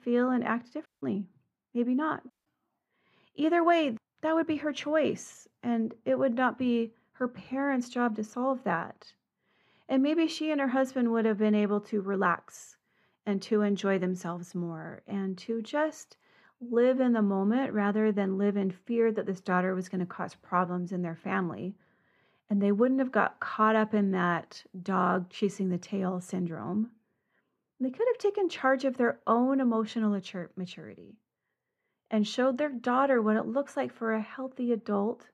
feel, and act differently. Maybe not. Either way, that would be her choice, and it would not be her parents' job to solve that. And maybe she and her husband would have been able to relax and to enjoy themselves more and to just live in the moment rather than live in fear that this daughter was going to cause problems in their family. And they wouldn't have got caught up in that dog chasing the tail syndrome. They could have taken charge of their own emotional maturity and showed their daughter what it looks like for a healthy adult.